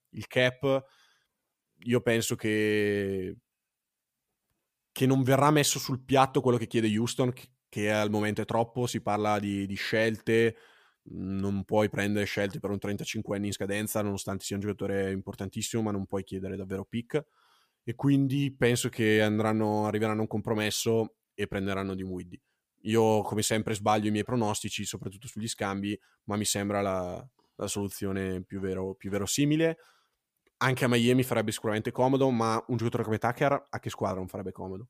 il cap. Io penso che, che non verrà messo sul piatto quello che chiede Houston, che, che al momento è troppo. Si parla di, di scelte: non puoi prendere scelte per un 35 anni in scadenza, nonostante sia un giocatore importantissimo, ma non puoi chiedere davvero pick e quindi penso che andranno, arriveranno a un compromesso e prenderanno di Moody. Io, come sempre, sbaglio i miei pronostici, soprattutto sugli scambi, ma mi sembra la, la soluzione più, vero, più verosimile. Anche a Miami farebbe sicuramente comodo, ma un giocatore come Tucker, a che squadra non farebbe comodo?